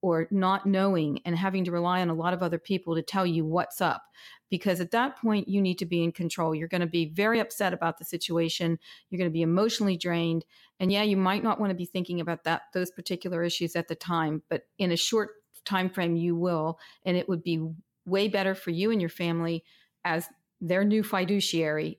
or not knowing and having to rely on a lot of other people to tell you what's up because at that point you need to be in control you're going to be very upset about the situation you're going to be emotionally drained and yeah you might not want to be thinking about that those particular issues at the time but in a short time frame you will and it would be way better for you and your family as their new fiduciary